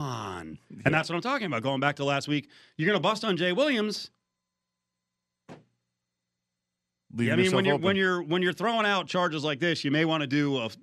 on. And that's what I'm talking about. Going back to last week, you're going to bust on Jay Williams. Yeah, I mean, when you're, when you're when you're throwing out charges like this, you may want to do a,